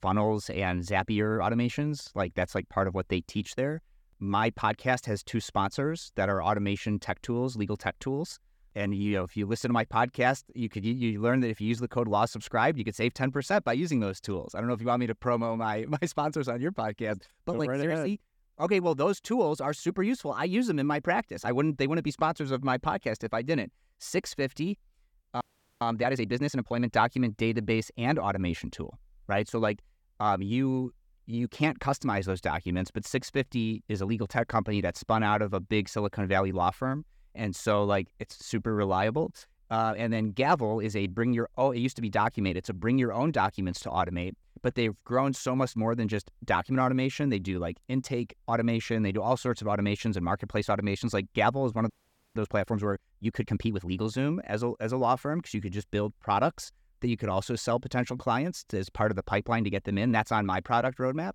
funnels and Zapier automations. Like that's like part of what they teach there. My podcast has two sponsors that are automation tech tools, legal tech tools. And you know, if you listen to my podcast, you could you learn that if you use the code LawSubscribed, you could save ten percent by using those tools. I don't know if you want me to promo my my sponsors on your podcast, but Go like right seriously, ahead. okay. Well, those tools are super useful. I use them in my practice. I wouldn't they wouldn't be sponsors of my podcast if I didn't. Six fifty, um, that is a business and employment document database and automation tool, right? So like, um, you you can't customize those documents, but Six Fifty is a legal tech company that spun out of a big Silicon Valley law firm. And so, like, it's super reliable. Uh, and then, Gavel is a bring your own, it used to be documented. It's so a bring your own documents to automate, but they've grown so much more than just document automation. They do like intake automation, they do all sorts of automations and marketplace automations. Like, Gavel is one of those platforms where you could compete with LegalZoom as a, as a law firm because you could just build products that you could also sell potential clients to, as part of the pipeline to get them in. That's on my product